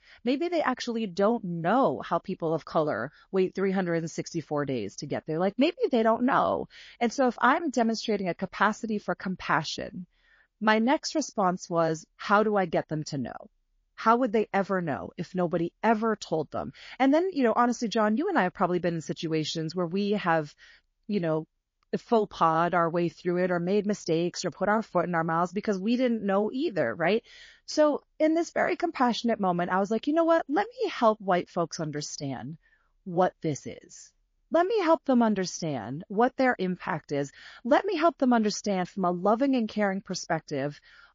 Maybe they actually don't know how people of color wait 364 days to get there. Like maybe they don't know. And so if I'm demonstrating a capacity for compassion, my next response was, how do I get them to know? How would they ever know if nobody ever told them? And then, you know, honestly, John, you and I have probably been in situations where we have, you know, faux pod our way through it or made mistakes or put our foot in our mouths because we didn't know either, right? So in this very compassionate moment, I was like, you know what, let me help white folks understand what this is let me help them understand what their impact is let me help them understand from a loving and caring perspective